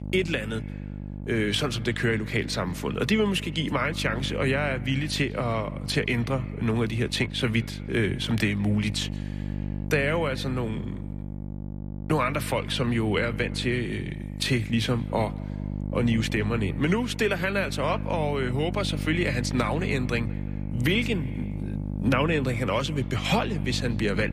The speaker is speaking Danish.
et eller andet, øh, sådan som det kører i lokalsamfundet. Og det vil måske give mig en chance, og jeg er villig til at, til at ændre nogle af de her ting, så vidt øh, som det er muligt. Der er jo altså nogle, nogle andre folk, som jo er vant til, øh, til ligesom at og nive stemmerne ind. Men nu stiller han altså op og øh, håber selvfølgelig, at hans navneændring, hvilken navneændring han også vil beholde, hvis han bliver